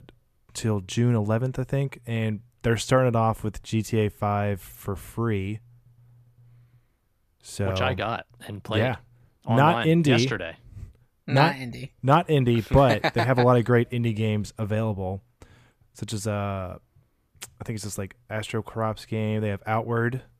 till June eleventh, I think. And they're starting it off with GTA Five for free. So which I got and played. Yeah. Online not indie yesterday. Not, not indie. Not indie, but they have a lot of great indie games available, such as a. Uh, I think it's just like Astro Crops game. They have Outward,